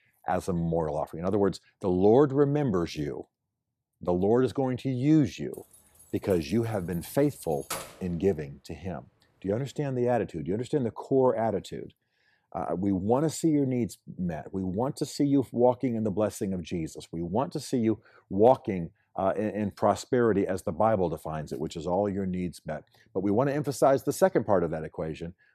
as a moral offering in other words the lord remembers you the lord is going to use you because you have been faithful in giving to him do you understand the attitude do you understand the core attitude uh, we want to see your needs met we want to see you walking in the blessing of jesus we want to see you walking uh, in, in prosperity, as the Bible defines it, which is all your needs met. But we want to emphasize the second part of that equation,